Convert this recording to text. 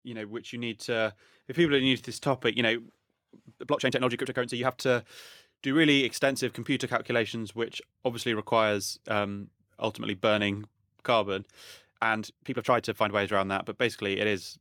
you know, which you need to. If people are new to this topic, you know, blockchain technology, cryptocurrency, you have to do really extensive computer calculations, which obviously requires um, ultimately burning carbon. And people have tried to find ways around that. But basically, it is